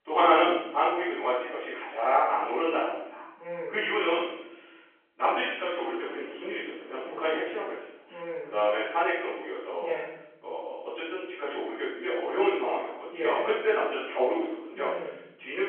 하나는 한국이 그동안 집값이 가장 안 오른 나라입니다 음. 그 이유는 남들이 집값이 오를 때 우리는 무슨 일이 있었냐면 음. 북한이 핵실험을 했어요 음. 그다음에 탄핵 전국이어서 예. 어 어쨌든 집값이 오르기가 굉장히 어려운 상황이었거든요. 예. 그때 남들은 다 오르고 있었거든요. 음.